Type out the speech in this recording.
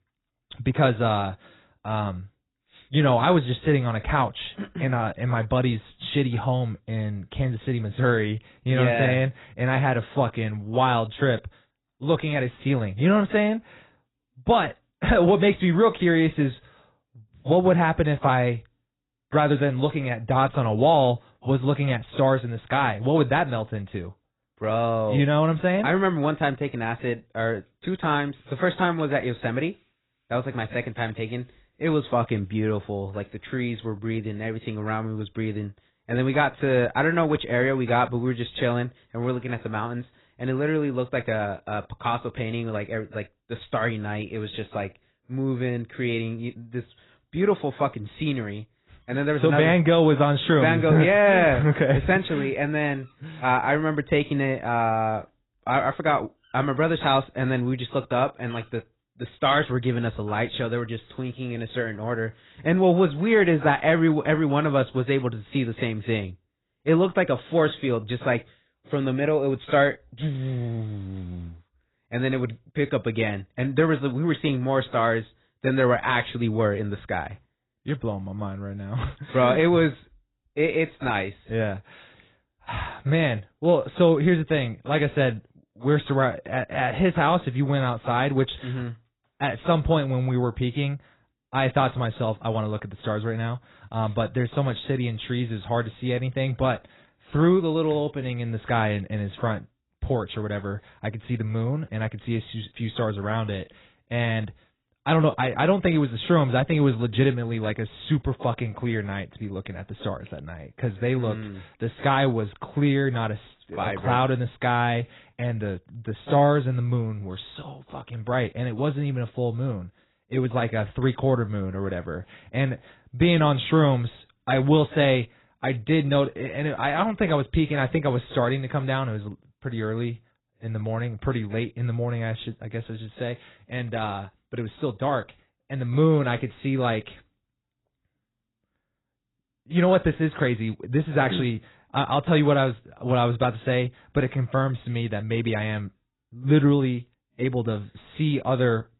Because, uh, um, you know, I was just sitting on a couch in a, in my buddy's shitty home in Kansas City, Missouri. You know yeah. what I'm saying? And I had a fucking wild trip looking at his ceiling. You know what I'm saying? But what makes me real curious is what would happen if I rather than looking at dots on a wall was looking at stars in the sky what would that melt into bro you know what i'm saying i remember one time taking acid or two times the first time was at yosemite that was like my second time taking it was fucking beautiful like the trees were breathing everything around me was breathing and then we got to i don't know which area we got but we were just chilling and we're looking at the mountains and it literally looked like a, a picasso painting like, every, like the starry night it was just like moving creating this beautiful fucking scenery and then there was so another, Van Gogh was on shrooms. Van Gogh. Yeah, okay. essentially. And then uh, I remember taking it uh, I, I forgot at my brother's house, and then we just looked up, and like the, the stars were giving us a light show. They were just twinkling in a certain order. And what was weird is that every every one of us was able to see the same thing. It looked like a force field, just like from the middle it would start. And then it would pick up again. And there was we were seeing more stars than there were actually were in the sky. You're blowing my mind right now, bro. It was, it, it's nice. Yeah, man. Well, so here's the thing. Like I said, we're surri- at, at his house. If you went outside, which mm-hmm. at some point when we were peeking, I thought to myself, I want to look at the stars right now. Um, but there's so much city and trees, it was hard to see anything. But through the little opening in the sky in, in his front porch or whatever, I could see the moon and I could see a few stars around it and. I don't know. I, I don't think it was the shrooms. I think it was legitimately like a super fucking clear night to be looking at the stars that night. Cause they looked, mm. the sky was clear, not a, a cloud in the sky. And the, the stars and the moon were so fucking bright. And it wasn't even a full moon. It was like a three quarter moon or whatever. And being on shrooms, I will say I did note, and I don't think I was peaking. I think I was starting to come down. It was pretty early in the morning, pretty late in the morning. I should, I guess I should say. And, uh, but it was still dark, and the moon. I could see like, you know what? This is crazy. This is actually. I'll tell you what I was what I was about to say. But it confirms to me that maybe I am literally able to see other